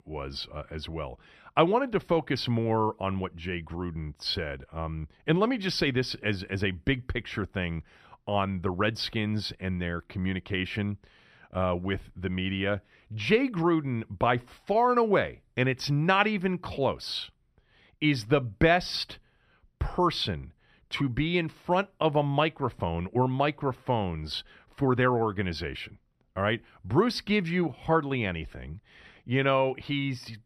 was uh, as well. I wanted to focus more on what Jay Gruden said. Um, and let me just say this as, as a big picture thing on the Redskins and their communication uh, with the media. Jay Gruden, by far and away, and it's not even close, is the best person to be in front of a microphone or microphones for their organization. All right. Bruce gives you hardly anything. You know, he's